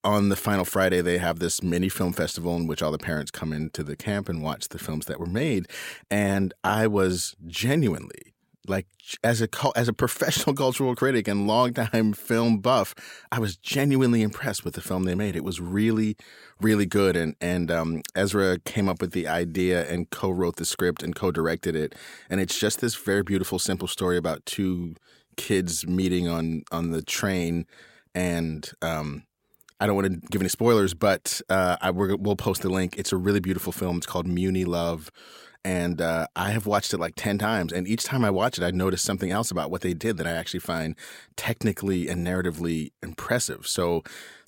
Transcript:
on the final Friday, they have this mini film festival in which all the parents come into the camp and watch the films that were made. And I was genuinely. Like as a as a professional cultural critic and longtime film buff, I was genuinely impressed with the film they made. It was really, really good. And and um, Ezra came up with the idea and co-wrote the script and co-directed it. And it's just this very beautiful, simple story about two kids meeting on, on the train. And um, I don't want to give any spoilers, but uh, I we'll post the link. It's a really beautiful film. It's called Muni Love. And uh, I have watched it like 10 times. And each time I watch it, I notice something else about what they did that I actually find technically and narratively impressive. So